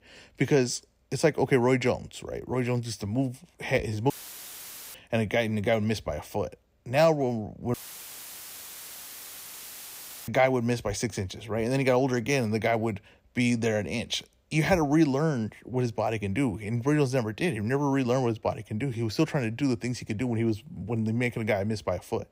Because it's like okay, Roy Jones, right? Roy Jones used to move his he, move And a guy and the guy would miss by a foot. Now when, when the guy would miss by six inches, right? And then he got older again, and the guy would be there an inch. You had to relearn what his body can do, and Virgil's never did. He never relearned what his body can do. He was still trying to do the things he could do when he was when they making a guy miss by a foot.